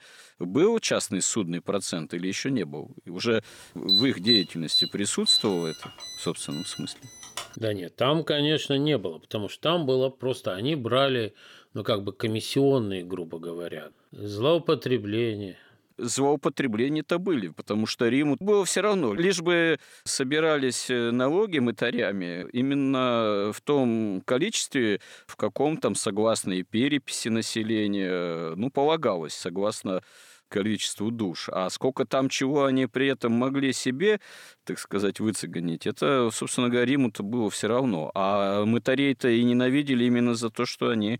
был частный судный процент или еще не был? Уже в их деятельности присутствовало это в собственном смысле? Да нет, там, конечно, не было, потому что там было просто, они брали, ну, как бы комиссионные, грубо говоря, злоупотребление. Злоупотребления-то были, потому что Риму было все равно. Лишь бы собирались налоги мытарями именно в том количестве, в каком там согласно и переписи населения, ну, полагалось, согласно количеству душ, а сколько там чего они при этом могли себе, так сказать, выцегонить, это, собственно говоря, Риму-то было все равно. А мытарей-то и ненавидели именно за то, что они